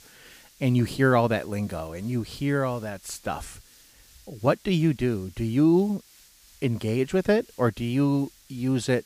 And you hear all that lingo and you hear all that stuff. What do you do? Do you engage with it or do you use it